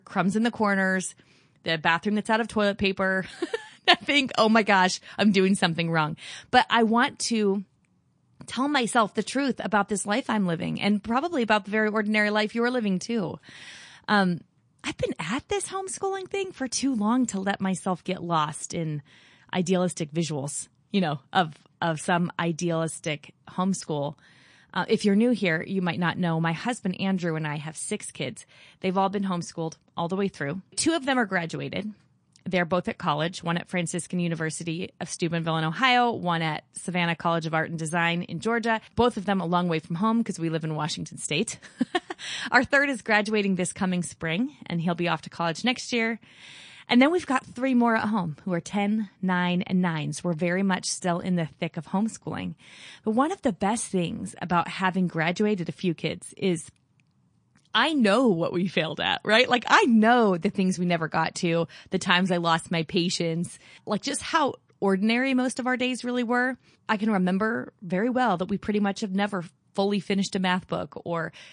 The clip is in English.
crumbs in the corners. The bathroom that's out of toilet paper. I think, oh my gosh, I'm doing something wrong. But I want to tell myself the truth about this life I'm living, and probably about the very ordinary life you're living too. Um, I've been at this homeschooling thing for too long to let myself get lost in idealistic visuals, you know, of of some idealistic homeschool. Uh, if you're new here, you might not know my husband Andrew and I have 6 kids. They've all been homeschooled all the way through. 2 of them are graduated. They're both at college, one at Franciscan University of Steubenville in Ohio, one at Savannah College of Art and Design in Georgia. Both of them a long way from home cuz we live in Washington state. Our third is graduating this coming spring and he'll be off to college next year. And then we've got three more at home who are 10, nine, and nines. So we're very much still in the thick of homeschooling. But one of the best things about having graduated a few kids is I know what we failed at, right? Like, I know the things we never got to, the times I lost my patience, like just how ordinary most of our days really were. I can remember very well that we pretty much have never. Fully finished a math book, or